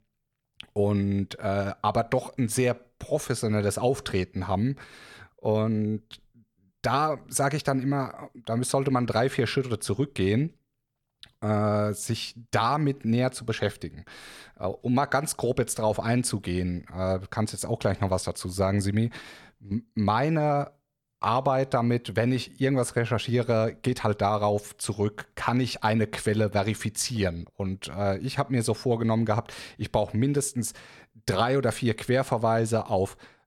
Und äh, aber doch ein sehr professionelles Auftreten haben. Und da sage ich dann immer, damit sollte man drei, vier Schritte zurückgehen, äh, sich damit näher zu beschäftigen. Äh, um mal ganz grob jetzt darauf einzugehen, äh, kannst jetzt auch gleich noch was dazu sagen, Simi. M- meine Arbeit damit, wenn ich irgendwas recherchiere, geht halt darauf zurück, kann ich eine Quelle verifizieren. Und äh, ich habe mir so vorgenommen gehabt, ich brauche mindestens drei oder vier Querverweise auf